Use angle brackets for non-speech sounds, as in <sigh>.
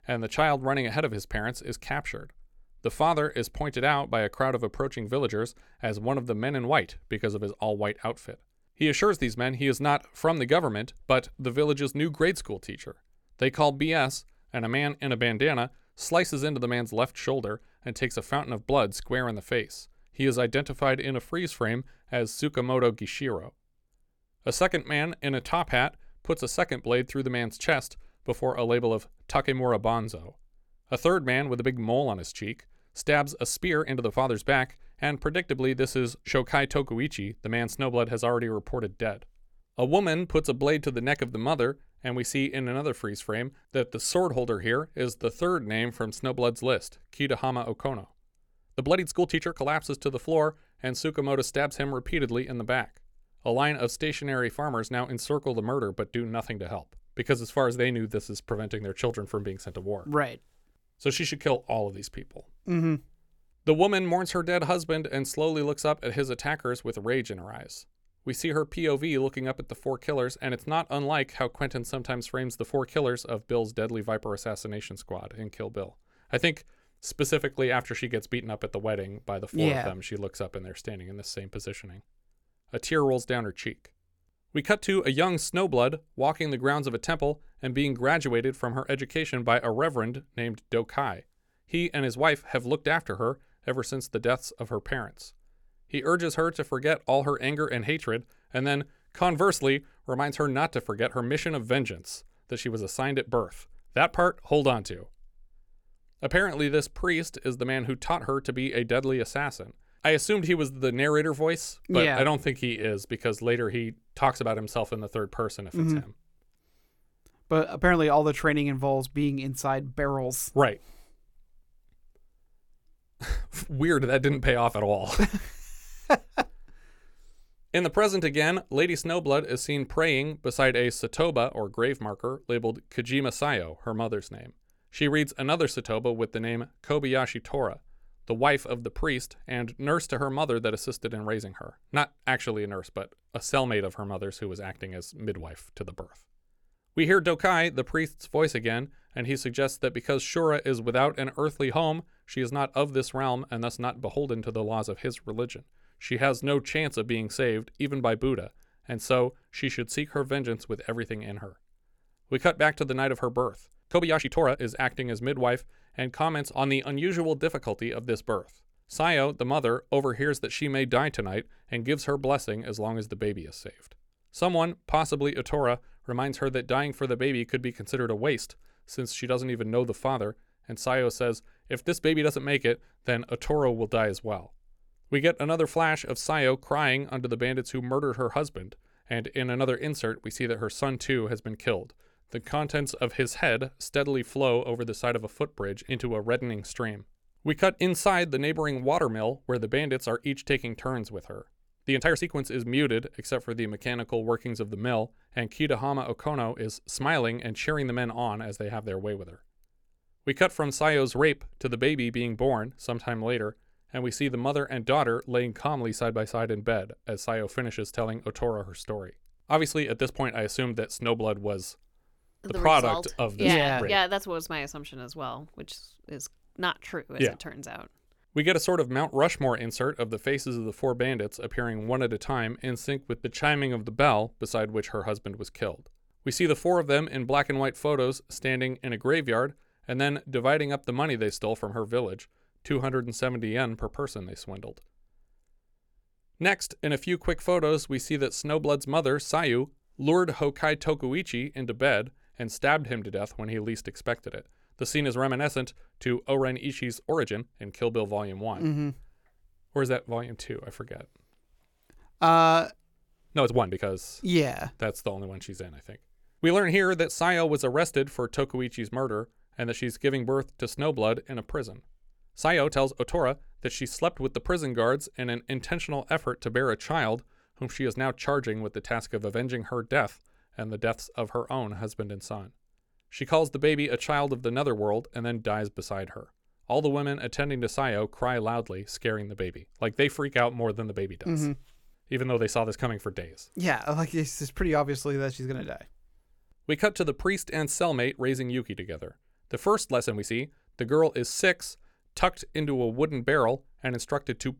and the child running ahead of his parents is captured. The father is pointed out by a crowd of approaching villagers as one of the men in white because of his all-white outfit. He assures these men he is not from the government but the village's new grade school teacher. They call BS, and a man in a bandana slices into the man's left shoulder and takes a fountain of blood square in the face he is identified in a freeze frame as sukamoto gishiro a second man in a top hat puts a second blade through the man's chest before a label of takemura bonzo a third man with a big mole on his cheek stabs a spear into the father's back and predictably this is shokai tokuichi the man snowblood has already reported dead a woman puts a blade to the neck of the mother and we see in another freeze frame that the sword holder here is the third name from snowblood's list, Kitahama Okono. The bloodied school teacher collapses to the floor and Sukamoto stabs him repeatedly in the back. A line of stationary farmers now encircle the murder but do nothing to help because as far as they knew this is preventing their children from being sent to war. Right. So she should kill all of these people. mm mm-hmm. Mhm. The woman mourns her dead husband and slowly looks up at his attackers with rage in her eyes. We see her POV looking up at the four killers, and it's not unlike how Quentin sometimes frames the four killers of Bill's deadly viper assassination squad in Kill Bill. I think specifically after she gets beaten up at the wedding by the four yeah. of them, she looks up and they're standing in the same positioning. A tear rolls down her cheek. We cut to a young snowblood walking the grounds of a temple and being graduated from her education by a reverend named Dokai. He and his wife have looked after her ever since the deaths of her parents. He urges her to forget all her anger and hatred and then conversely reminds her not to forget her mission of vengeance that she was assigned at birth. That part, hold on to. Apparently this priest is the man who taught her to be a deadly assassin. I assumed he was the narrator voice, but yeah. I don't think he is because later he talks about himself in the third person if it's mm-hmm. him. But apparently all the training involves being inside barrels. Right. <laughs> Weird that didn't pay off at all. <laughs> <laughs> in the present again, Lady Snowblood is seen praying beside a Satoba, or grave marker, labeled Kajima Sayo, her mother's name. She reads another Satoba with the name Kobayashi Tora, the wife of the priest and nurse to her mother that assisted in raising her. Not actually a nurse, but a cellmate of her mother's who was acting as midwife to the birth. We hear Dokai, the priest's voice again, and he suggests that because Shura is without an earthly home, she is not of this realm and thus not beholden to the laws of his religion. She has no chance of being saved, even by Buddha, and so she should seek her vengeance with everything in her. We cut back to the night of her birth. Kobayashi Tora is acting as midwife and comments on the unusual difficulty of this birth. Sayo, the mother, overhears that she may die tonight and gives her blessing as long as the baby is saved. Someone, possibly Atora, reminds her that dying for the baby could be considered a waste since she doesn't even know the father, and Sayo says, If this baby doesn't make it, then Atora will die as well. We get another flash of Sayo crying under the bandits who murdered her husband, and in another insert we see that her son too has been killed. The contents of his head steadily flow over the side of a footbridge into a reddening stream. We cut inside the neighboring water mill where the bandits are each taking turns with her. The entire sequence is muted except for the mechanical workings of the mill, and Kitahama Okono is smiling and cheering the men on as they have their way with her. We cut from Sayo's rape to the baby being born, sometime later, and we see the mother and daughter laying calmly side by side in bed as Sayo finishes telling Otora her story. Obviously, at this point, I assumed that Snowblood was the, the product result? of this yeah. yeah, that's what was my assumption as well, which is not true as yeah. it turns out. We get a sort of Mount Rushmore insert of the faces of the four bandits appearing one at a time in sync with the chiming of the bell beside which her husband was killed. We see the four of them in black and white photos standing in a graveyard and then dividing up the money they stole from her village. 270 yen per person they swindled. Next, in a few quick photos, we see that Snowblood's mother, Sayu, lured Hokai Tokuichi into bed and stabbed him to death when he least expected it. The scene is reminiscent to Oren Ishi's origin in Kill Bill Volume 1. Mm-hmm. Or is that Volume 2? I forget. Uh, no, it's one because yeah, that's the only one she's in, I think. We learn here that Sayo was arrested for Tokuichi's murder and that she's giving birth to Snowblood in a prison. Sayo tells Otora that she slept with the prison guards in an intentional effort to bear a child, whom she is now charging with the task of avenging her death and the deaths of her own husband and son. She calls the baby a child of the netherworld and then dies beside her. All the women attending to Sayo cry loudly, scaring the baby. Like they freak out more than the baby does, mm-hmm. even though they saw this coming for days. Yeah, like it's pretty obviously that she's going to die. We cut to the priest and cellmate raising Yuki together. The first lesson we see the girl is six. Tucked into a wooden barrel and instructed to